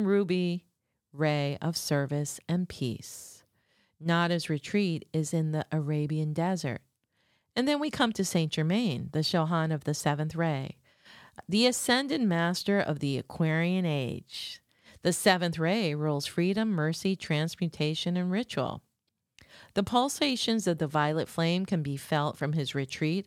ruby, ray of service and peace. Nada's retreat is in the Arabian Desert. And then we come to Saint Germain, the Shohan of the seventh ray, the ascended master of the Aquarian Age. The seventh ray rules freedom, mercy, transmutation, and ritual. The pulsations of the violet flame can be felt from his retreat